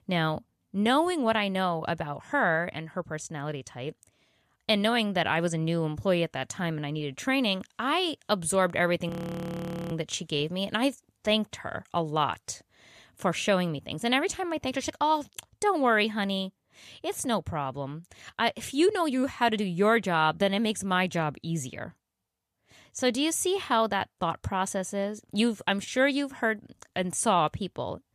Now, knowing what I know about her and her personality type, and knowing that I was a new employee at that time and I needed training, I absorbed everything that she gave me and I thanked her a lot for showing me things. And every time I thanked her, she's like, Oh, don't worry, honey it's no problem uh, if you know you how to do your job then it makes my job easier so do you see how that thought process is you've i'm sure you've heard and saw people